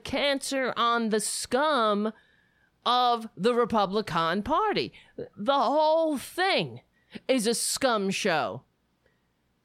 cancer on the scum of the republican party the whole thing is a scum show.